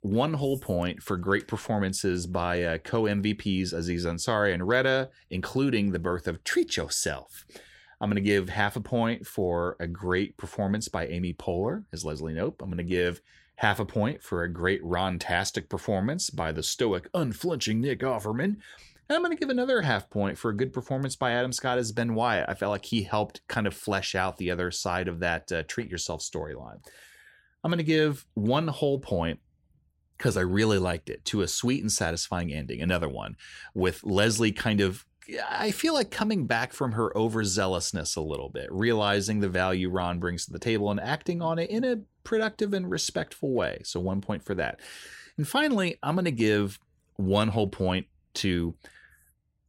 one whole point for great performances by uh, co MVPs Aziz Ansari and Retta, including the birth of Treat Yourself. I'm going to give half a point for a great performance by Amy Poehler, as Leslie Nope. I'm going to give. Half a point for a great Ron Tastic performance by the stoic, unflinching Nick Offerman. And I'm going to give another half point for a good performance by Adam Scott as Ben Wyatt. I felt like he helped kind of flesh out the other side of that uh, treat yourself storyline. I'm going to give one whole point because I really liked it to a sweet and satisfying ending. Another one with Leslie kind of, I feel like coming back from her overzealousness a little bit, realizing the value Ron brings to the table and acting on it in a Productive and respectful way. So, one point for that. And finally, I'm going to give one whole point to